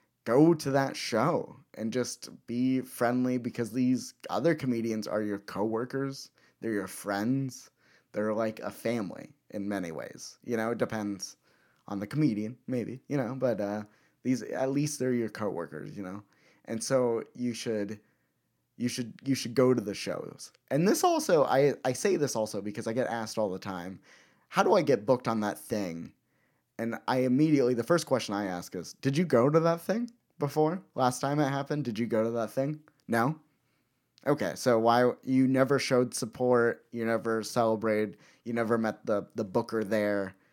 go to that show and just be friendly because these other comedians are your co-workers they're your friends they're like a family in many ways you know it depends on the comedian maybe you know but uh these at least they're your co-workers you know and so you should you should, you should go to the shows. And this also, I, I say this also because I get asked all the time how do I get booked on that thing? And I immediately, the first question I ask is Did you go to that thing before? Last time it happened? Did you go to that thing? No? Okay, so why? You never showed support, you never celebrated, you never met the, the booker there,